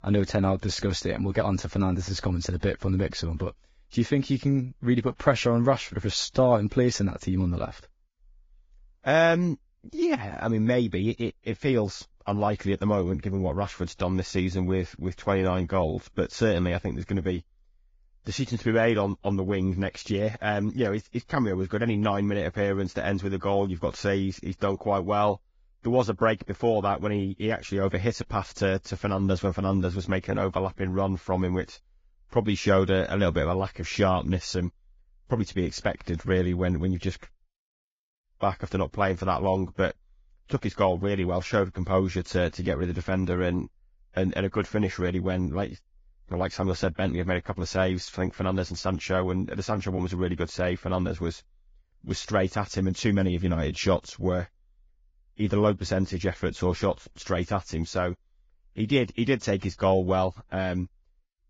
I know Tenal discussed it and we'll get on to Fernandes' comments in a bit from the mix soon, but do you think you can really put pressure on Rashford if a start in place in that team on the left? Um, yeah, I mean, maybe. It, it, it feels unlikely at the moment, given what Rashford's done this season with with 29 goals. But certainly, I think there's going to be decisions to be made on, on the wing next year. Um, you know, his, his cameo was good. Any nine-minute appearance that ends with a goal, you've got to say he's, he's done quite well. There was a break before that when he, he actually overhit a pass to, to Fernandes when Fernandes was making an overlapping run from him, which probably showed a, a little bit of a lack of sharpness and probably to be expected, really, when, when you have just back after not playing for that long. But took his goal really well, showed composure to, to get rid of the defender and and, and a good finish, really, when, like you know, like Samuel said, Bentley had made a couple of saves, I think Fernandes and Sancho. And the Sancho one was a really good save. Fernandes was, was straight at him, and too many of United shots were either low percentage efforts or shots straight at him so he did he did take his goal well um